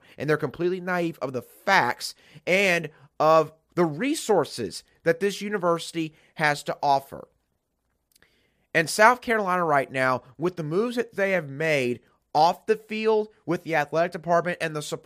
And they're completely naive of the facts and of the resources that this university has to offer. And South Carolina, right now, with the moves that they have made off the field with the athletic department and the